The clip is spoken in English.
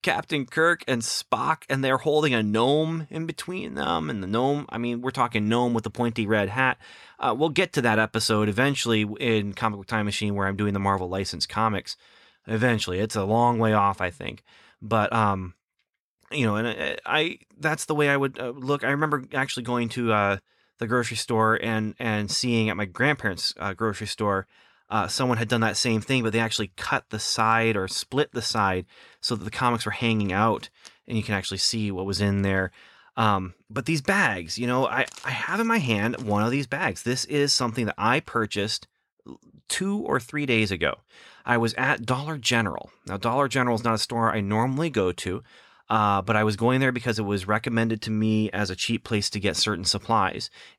Captain Kirk and Spock, and they're holding a gnome in between them. And the gnome—I mean, we're talking gnome with the pointy red hat. Uh, we'll get to that episode eventually in Comic Book Time Machine, where I'm doing the Marvel licensed comics. Eventually, it's a long way off, I think. But um, you know, and I—that's I, the way I would uh, look. I remember actually going to uh, the grocery store and and seeing at my grandparents' uh, grocery store. Uh, someone had done that same thing, but they actually cut the side or split the side so that the comics were hanging out and you can actually see what was in there. Um, but these bags, you know, I, I have in my hand one of these bags. This is something that I purchased two or three days ago. I was at Dollar General. Now, Dollar General is not a store I normally go to, uh, but I was going there because it was recommended to me as a cheap place to get certain supplies.